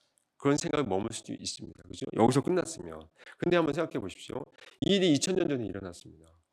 그런 생각이 머물 수도 있습니다. 그죠? 여기서 끝났으면. 근데 한번 생각해 보십시오. 이 일이 2000년 전에 일어났습니다.